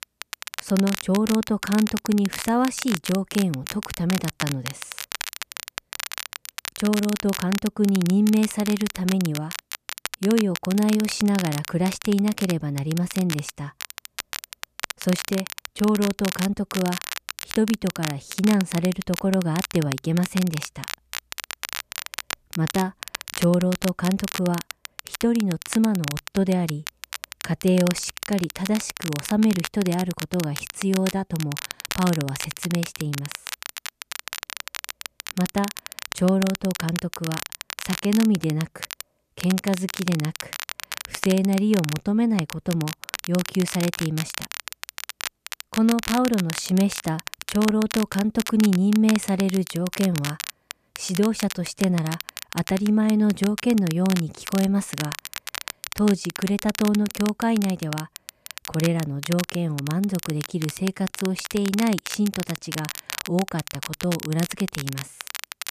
その長老と監督にふさわしい条件を解くためだったのです。長老と監督に任命されるためには、良い行いをしながら暮らしていなければなりませんでした。そして長老と監督は人々から非難されるところがあってはいけませんでした。また長老と監督は一人の妻の夫であり、家庭をしっかり正しく治める人であることが必要だともパウロは説明しています。また、長老と監督は酒飲みでなく、喧嘩好きでなく、不正な利を求めないことも要求されていました。このパウロの示した長老と監督に任命される条件は、指導者としてなら当たり前の条件のように聞こえますが、当時クレタ島の教会内では、これらの条件を満足できる生活をしていない信徒たちが多かったことを裏付けています